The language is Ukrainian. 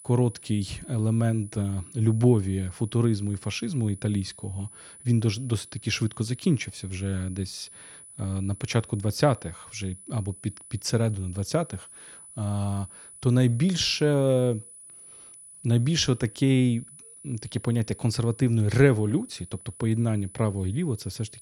короткий елемент любові футуризму і фашизму італійського, він досить таки швидко закінчився вже десь на початку 20 вже або під середину х то найбільше, найбільше такий, таке поняття консервативної революції, тобто поєднання правого і ліво, це все ж